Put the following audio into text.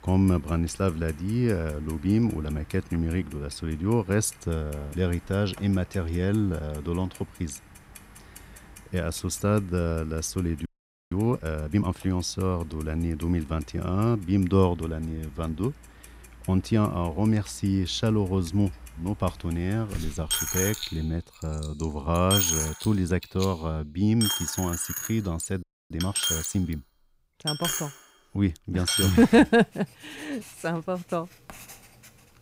Comme Branislav l'a dit, euh, le BIM ou la maquette numérique de la Soledio reste euh, l'héritage immatériel euh, de l'entreprise. Et à ce stade, la Soledio, euh, BIM influenceur de l'année 2021, BIM d'or de l'année 2022, on tient à remercier chaleureusement. Nos partenaires, les architectes, les maîtres d'ouvrage, tous les acteurs BIM qui sont inscrits dans cette démarche SimBIM. C'est important. Oui, bien sûr. C'est important.